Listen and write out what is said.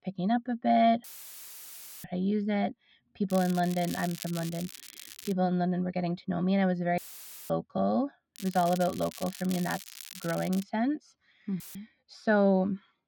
picking up a bit out how to use it people in london i'm from london people in london were getting to know me and i was very local it was all about local for me and that's growing sense. Mm-hmm. so